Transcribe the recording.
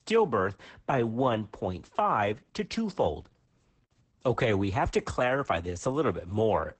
by 1.5 to twofold. Okay, we have to clarify this a little bit more.